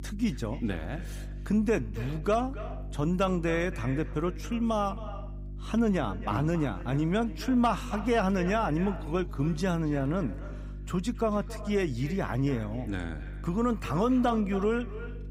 특이죠 네. 근데 누가 전당대회 당대표로 출마하느냐 마느냐 음. 아니면 출마하게 하느냐 아니면 그걸 금지하느냐는 조직강화 특이의 일이 아니에요 네. 그거는 당원당규를